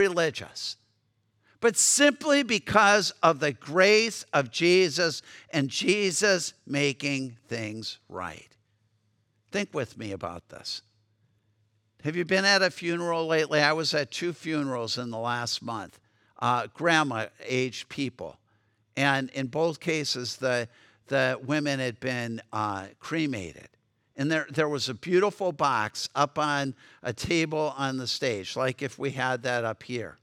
but simply because of the grace of Jesus and Jesus making things right. Think with me about this. Have you been at a funeral lately? I was at two funerals in the last month. Uh, grandma-aged people, and in both cases, the the women had been uh, cremated, and there there was a beautiful box up on a table on the stage, like if we had that up here.